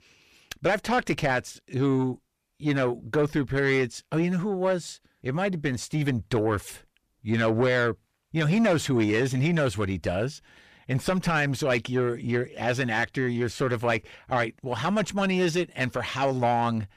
but i've talked to cats who you know go through periods oh you know who it was it might have been stephen dorff you know where you know he knows who he is and he knows what he does and sometimes like you're you're as an actor you're sort of like all right well how much money is it and for how long